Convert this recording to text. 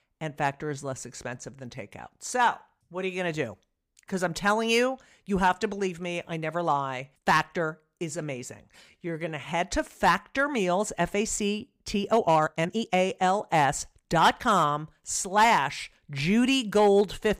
And Factor is less expensive than takeout. So, what are you going to do? Because I'm telling you, you have to believe me. I never lie. Factor is amazing. You're going to head to Factor Meals, F A C T O R M E A L S dot com slash Judy Gold